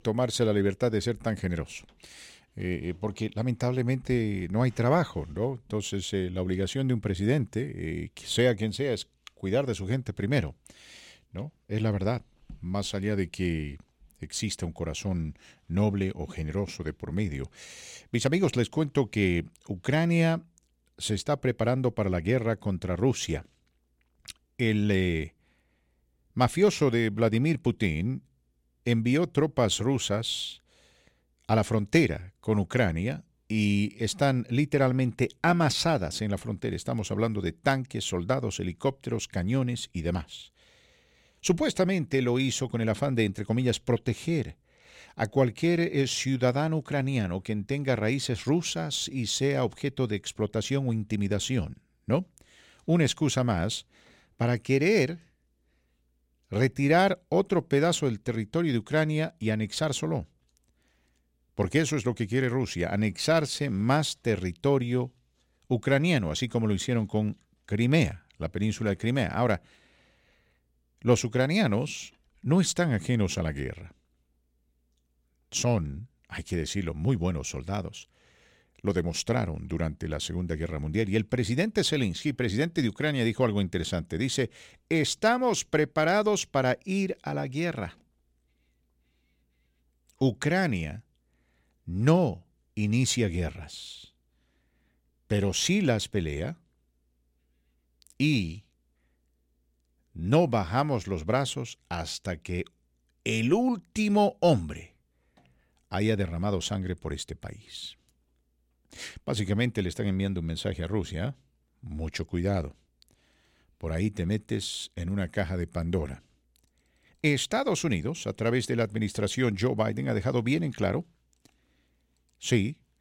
tomarse la libertad de ser tan generoso, eh, porque lamentablemente no hay trabajo, no. Entonces eh, la obligación de un presidente, eh, sea quien sea, es cuidar de su gente primero, no. Es la verdad más allá de que exista un corazón noble o generoso de por medio. Mis amigos les cuento que Ucrania se está preparando para la guerra contra Rusia. El eh, mafioso de Vladimir Putin envió tropas rusas a la frontera con Ucrania y están literalmente amasadas en la frontera. Estamos hablando de tanques, soldados, helicópteros, cañones y demás. Supuestamente lo hizo con el afán de entre comillas proteger a cualquier ciudadano ucraniano que tenga raíces rusas y sea objeto de explotación o intimidación, ¿no? Una excusa más para querer retirar otro pedazo del territorio de Ucrania y anexar solo. Porque eso es lo que quiere Rusia, anexarse más territorio ucraniano, así como lo hicieron con Crimea, la península de Crimea. Ahora los ucranianos no están ajenos a la guerra. Son, hay que decirlo, muy buenos soldados. Lo demostraron durante la Segunda Guerra Mundial. Y el presidente Zelensky, presidente de Ucrania, dijo algo interesante. Dice, estamos preparados para ir a la guerra. Ucrania no inicia guerras, pero sí las pelea y... No bajamos los brazos hasta que el último hombre haya derramado sangre por este país. Básicamente le están enviando un mensaje a Rusia. Mucho cuidado. Por ahí te metes en una caja de Pandora. Estados Unidos, a través de la administración Joe Biden, ha dejado bien en claro, sí,